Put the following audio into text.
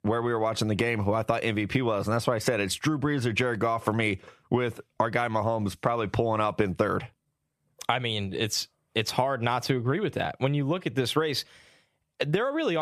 where we were watching the game, who I thought MVP was, and that's why I said it. it's Drew Brees or Jared Goff for me. With our guy Mahomes probably pulling up in third, I mean it's it's hard not to agree with that. When you look at this race, they're really